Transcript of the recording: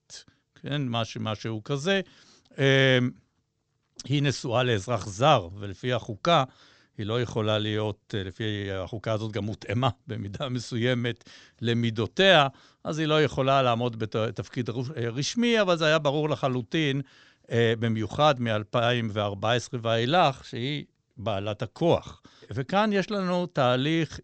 כן, משהו, משהו כזה. היא נשואה לאזרח זר, ולפי החוקה, היא לא יכולה להיות, לפי החוקה הזאת גם מותאמה במידה מסוימת למידותיה, אז היא לא יכולה לעמוד בתפקיד רשמי, אבל זה היה ברור לחלוטין. במיוחד מ-2014 ואילך, שהיא בעלת הכוח. וכאן יש לנו תהליך